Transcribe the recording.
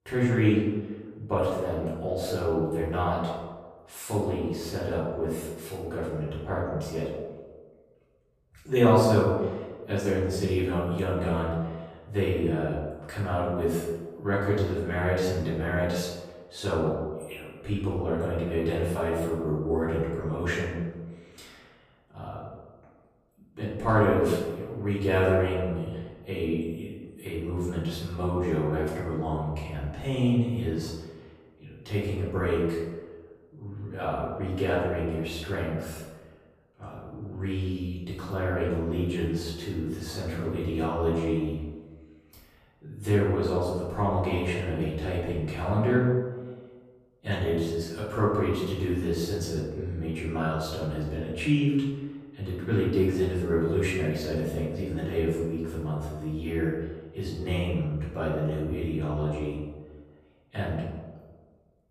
treasury, but then also they're not fully set up with full government departments yet. They also, as they're in the city of Yongan, they uh, come out with records of merits and demerits. So you know people are going to be identified for reward and promotion. Uh. And part of you know, regathering a, a movement's mojo after a long campaign is you know, taking a break, uh, regathering your strength, uh, re declaring allegiance to the central ideology. There was also the promulgation of a typing calendar, and it is appropriate to do this since a major milestone has been achieved. And it really digs into the revolutionary side of things. Even the day of the week, the month of the year is named by the new ideology. And